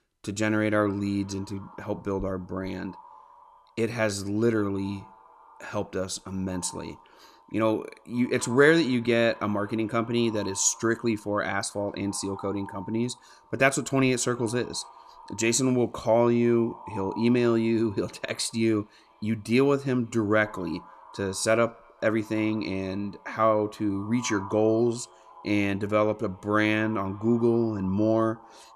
to generate our leads and to help build our brand. It has literally helped us immensely. You know, you, it's rare that you get a marketing company that is strictly for asphalt and seal coating companies, but that's what 28 Circles is. Jason will call you. He'll email you. He'll text you. You deal with him directly to set up everything and how to reach your goals and develop a brand on Google and more.